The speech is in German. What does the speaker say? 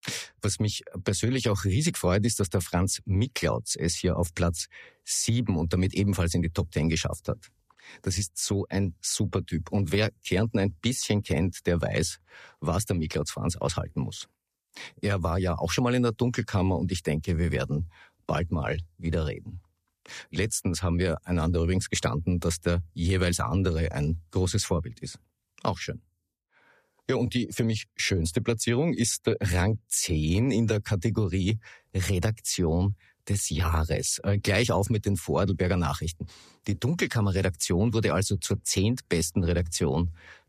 Was mich persönlich auch riesig freut, ist, dass der Franz Miklauz es hier auf Platz sieben und damit ebenfalls in die Top Ten geschafft hat. Das ist so ein super Typ. Und wer Kärnten ein bisschen kennt, der weiß, was der Miklauz Franz aushalten muss. Er war ja auch schon mal in der Dunkelkammer und ich denke, wir werden bald mal wieder reden. Letztens haben wir einander übrigens gestanden, dass der jeweils andere ein großes Vorbild ist. Auch schön. Ja, und die für mich schönste Platzierung ist äh, Rang 10 in der Kategorie Redaktion des Jahres. Äh, gleich auf mit den Vordelberger Nachrichten. Die Dunkelkammer Redaktion wurde also zur zehntbesten Redaktion